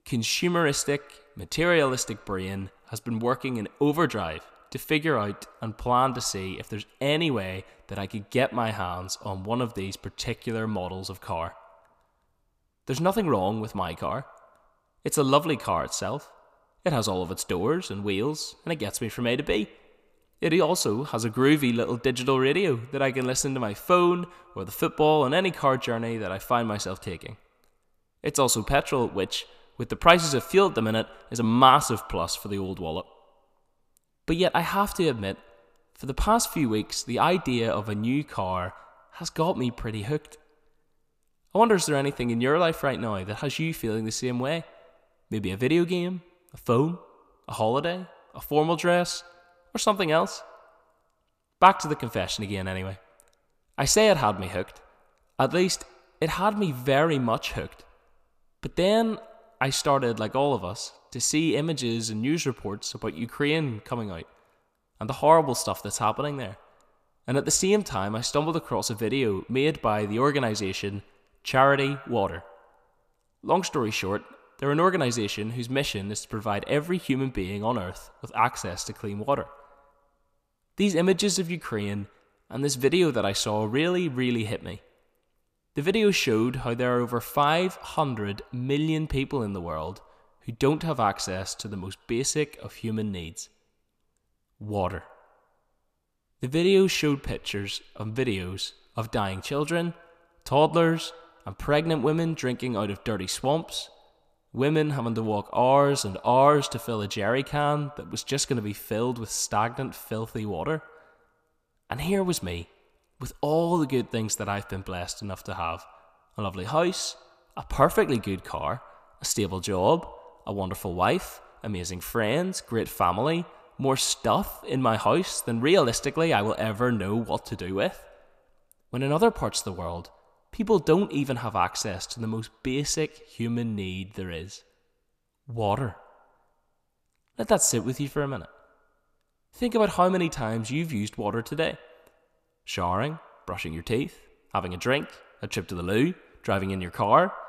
consumeristic, materialistic brain has been working in overdrive. To figure out and plan to see if there's any way that I could get my hands on one of these particular models of car. There's nothing wrong with my car. It's a lovely car itself. It has all of its doors and wheels, and it gets me from A to B. It also has a groovy little digital radio that I can listen to my phone or the football on any car journey that I find myself taking. It's also petrol, which, with the prices of fuel at the minute, is a massive plus for the old wallet but yet i have to admit for the past few weeks the idea of a new car has got me pretty hooked i wonder is there anything in your life right now that has you feeling the same way maybe a video game a phone a holiday a formal dress or something else back to the confession again anyway i say it had me hooked at least it had me very much hooked but then i started like all of us to see images and news reports about Ukraine coming out and the horrible stuff that's happening there. And at the same time, I stumbled across a video made by the organization Charity Water. Long story short, they're an organization whose mission is to provide every human being on earth with access to clean water. These images of Ukraine and this video that I saw really, really hit me. The video showed how there are over 500 million people in the world who don't have access to the most basic of human needs. water. the video showed pictures and videos of dying children, toddlers and pregnant women drinking out of dirty swamps. women having to walk hours and hours to fill a jerry can that was just going to be filled with stagnant, filthy water. and here was me, with all the good things that i've been blessed enough to have. a lovely house, a perfectly good car, a stable job. A wonderful wife, amazing friends, great family, more stuff in my house than realistically I will ever know what to do with. When in other parts of the world, people don't even have access to the most basic human need there is water. Let that sit with you for a minute. Think about how many times you've used water today showering, brushing your teeth, having a drink, a trip to the loo, driving in your car,